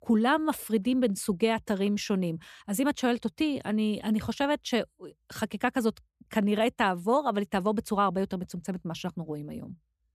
כולם מפרידים בין סוגי אתרים שונים. אז אם את שואלת אותי, אני, אני חושבת שחקיקה כזאת כנראה תעבור, אבל היא תעבור בצורה הרבה יותר מצומצמת ממה שאנחנו רואים היום.